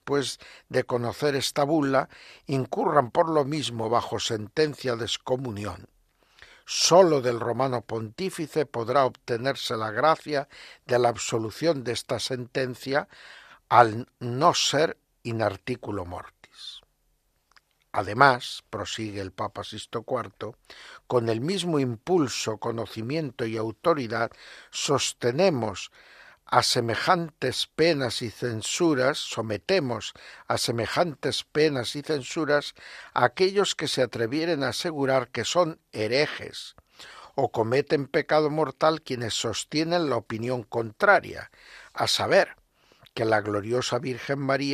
de conocer esta bula, incurran por lo mismo bajo sentencia de excomunión solo del romano pontífice podrá obtenerse la gracia de la absolución de esta sentencia al no ser in articulo mortis además prosigue el papa sisto IV, con el mismo impulso conocimiento y autoridad sostenemos a semejantes penas y censuras sometemos a semejantes penas y censuras a aquellos que se atrevieren a asegurar que son herejes o cometen pecado mortal quienes sostienen la opinión contraria, a saber, que la gloriosa Virgen